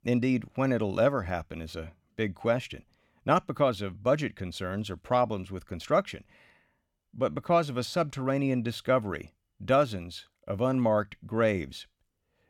Indeed, when it'll ever happen is a big question. Not because of budget concerns or problems with construction, but because of a subterranean discovery dozens of unmarked graves.